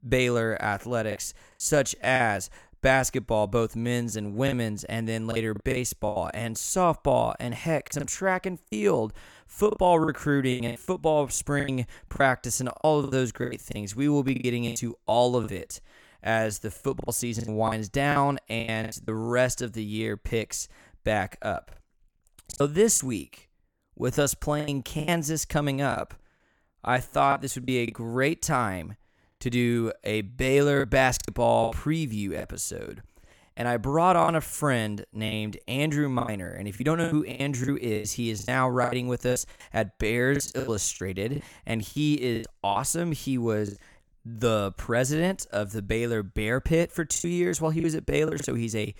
Baylor athletics such as Basketball, both men's and women's, and then later baseball and softball, and heck, some track and field, football recruiting and football spring practice, and all of those great things. We will be getting into all of it as the football season winds down and the rest of the year picks back up. So, this week, with us playing Kansas coming up, I thought this would be a great time. To do a Baylor basketball preview episode. And I brought on a friend named Andrew Miner. And if you don't know who Andrew is, he is now riding with us at Bears Illustrated. And he is awesome. He was the president of the Baylor Bear Pit for two years while he was at Baylor. So he's a